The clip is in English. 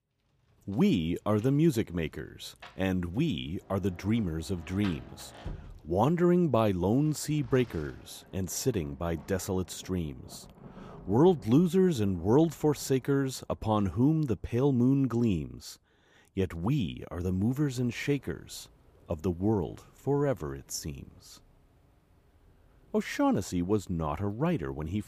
We are the music makers, and we are the dreamers of dreams, wandering by lone sea breakers and sitting by desolate streams, world losers and world forsakers upon whom the pale moon gleams yet we are the movers and shakers of the world forever, it seems. o'shaughnessy was not a writer when he